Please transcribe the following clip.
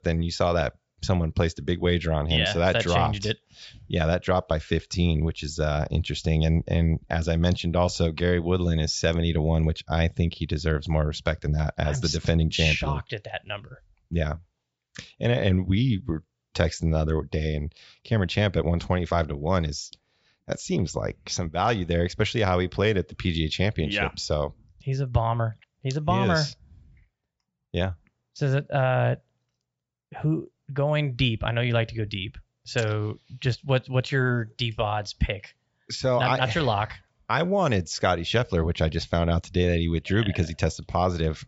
then you saw that someone placed a big wager on him, yeah, so that, that dropped. It. Yeah, that dropped by fifteen, which is uh, interesting. And and as I mentioned, also Gary Woodland is seventy to one, which I think he deserves more respect than that as I'm the defending so champion. Shocked at that number. Yeah, and and we were texting the other day, and Cameron Champ at one twenty five to one is that seems like some value there, especially how he played at the PGA Championship. Yeah. So he's a bomber. He's a bomber. He yeah. Says so it. Uh, who going deep? I know you like to go deep. So just what what's your deep odds pick? So not, I, not your lock i wanted scotty Scheffler, which i just found out today that he withdrew yeah. because he tested positive